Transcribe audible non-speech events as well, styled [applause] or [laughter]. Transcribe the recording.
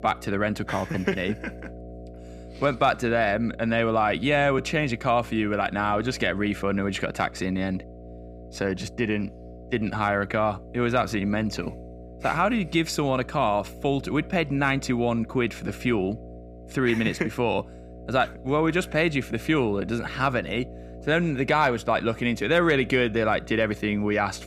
back to the rental car company, [laughs] went back to them, and they were like, yeah, we'll change the car for you. We're like, nah, we'll just get a refund, and we just got a taxi in the end. So just didn't, didn't hire a car. It was absolutely mental. How do you give someone a car full? We'd paid 91 quid for the fuel three minutes before. I was like, Well, we just paid you for the fuel, it doesn't have any. So then the guy was like looking into it. They're really good, they like did everything we asked